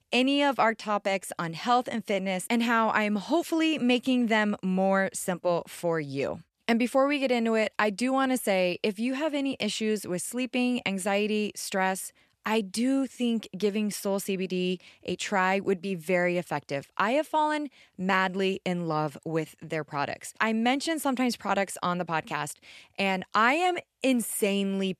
any of our topics on health and fitness and how I am hopefully making them more simple for you. And before we get into it, I do wanna say if you have any issues with sleeping, anxiety, stress, I do think giving Soul CBD a try would be very effective. I have fallen madly in love with their products. I mention sometimes products on the podcast, and I am insanely